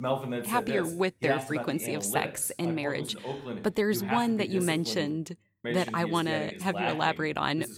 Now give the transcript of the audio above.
happier with their frequency of sex in marriage. But there's one that you mentioned that I want to have you elaborate on